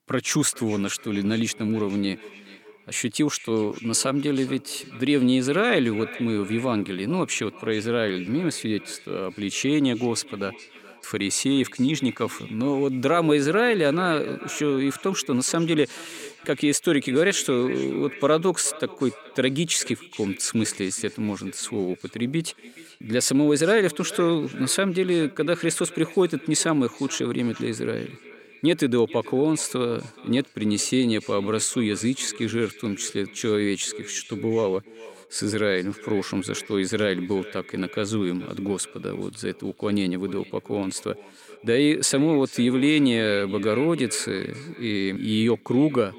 прочувствовано, что ли, на личном уровне ощутил, что на самом деле ведь Древний Израиль, вот мы в Евангелии, ну вообще вот про Израиль мимо свидетельства, обличения Господа, фарисеев, книжников, но вот драма Израиля, она еще и в том, что на самом деле, как и историки говорят, что вот парадокс такой трагический в каком-то смысле, если это можно это слово употребить, для самого Израиля в том, что на самом деле, когда Христос приходит, это не самое худшее время для Израиля. Нет идоопоклонства, нет принесения по образцу языческих жертв, в том числе человеческих, что бывало с Израилем в прошлом, за что Израиль был так и наказуем от Господа вот, за это уклонение в идолопоклонство. Да и само вот явление Богородицы и ее круга,